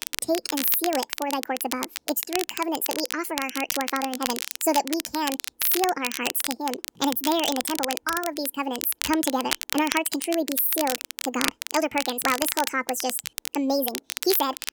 take and seal it for thy courts above. It's through covenants that we offer our heart to our Father in heaven so that we can seal our hearts to Him. And it's there in the temple when all of these covenants come together. And our hearts can truly be sealed to God. Elder Perkins, wow, this whole talk was just amazing. He said,